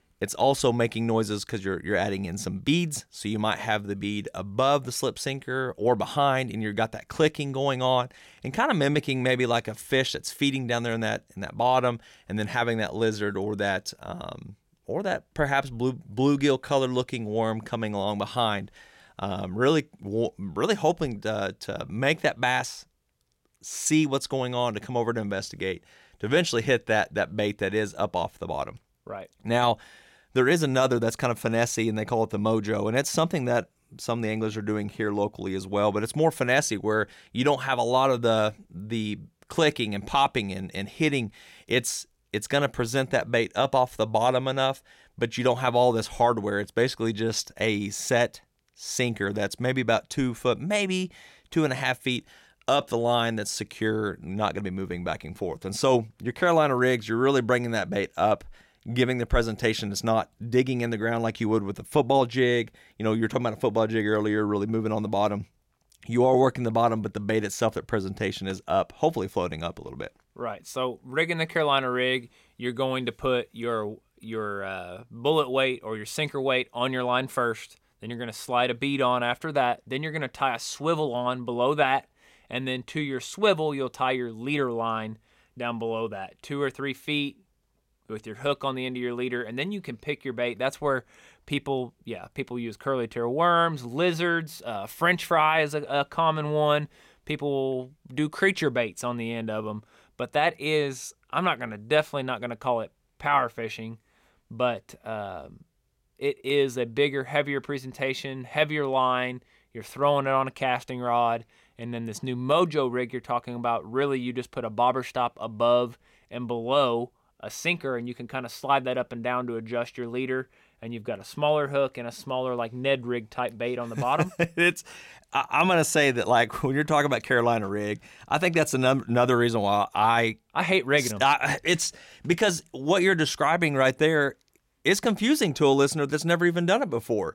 It's also making noises because you're, you're adding in some beads, so you might have the bead above the slip sinker or behind, and you've got that clicking going on, and kind of mimicking maybe like a fish that's feeding down there in that in that bottom, and then having that lizard or that um, or that perhaps blue bluegill color looking worm coming along behind, um, really really hoping to, to make that bass see what's going on to come over to investigate to eventually hit that that bait that is up off the bottom. Right now. There is another that's kind of finessey, and they call it the mojo, and it's something that some of the anglers are doing here locally as well. But it's more finessey, where you don't have a lot of the the clicking and popping and, and hitting. It's it's going to present that bait up off the bottom enough, but you don't have all this hardware. It's basically just a set sinker that's maybe about two foot, maybe two and a half feet up the line that's secure, not going to be moving back and forth. And so your Carolina rigs, you're really bringing that bait up giving the presentation it's not digging in the ground like you would with a football jig you know you're talking about a football jig earlier really moving on the bottom you are working the bottom but the bait itself that presentation is up hopefully floating up a little bit right so rigging the carolina rig you're going to put your your uh, bullet weight or your sinker weight on your line first then you're going to slide a bead on after that then you're going to tie a swivel on below that and then to your swivel you'll tie your leader line down below that two or three feet with your hook on the end of your leader, and then you can pick your bait. That's where people, yeah, people use curly tear worms, lizards, uh, French fry is a, a common one. People will do creature baits on the end of them, but that is, I'm not gonna definitely not gonna call it power fishing, but uh, it is a bigger, heavier presentation, heavier line. You're throwing it on a casting rod, and then this new mojo rig you're talking about, really, you just put a bobber stop above and below a sinker and you can kind of slide that up and down to adjust your leader and you've got a smaller hook and a smaller like ned rig type bait on the bottom. it's I'm going to say that like when you're talking about Carolina rig, I think that's another reason why I I hate rigging them. I, it's because what you're describing right there is confusing to a listener that's never even done it before.